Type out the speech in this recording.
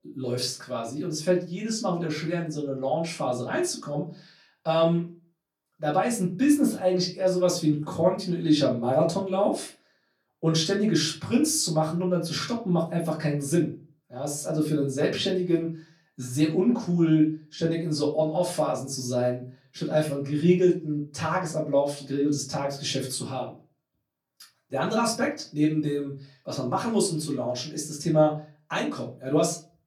quasi. Und es fällt jedes Mal auch wieder schwer, in so eine Launchphase reinzukommen. Ähm, dabei ist ein Business eigentlich eher so was wie ein kontinuierlicher Marathonlauf. Und ständige Sprints zu machen, um dann zu stoppen, macht einfach keinen Sinn. Ja, es ist also für einen Selbstständigen sehr uncool, ständig in so On-Off-Phasen zu sein, statt einfach einen geregelten Tagesablauf, geregeltes Tagesgeschäft zu haben. Der andere Aspekt, neben dem, was man machen muss, um zu launchen, ist das Thema Einkommen. Ja, du hast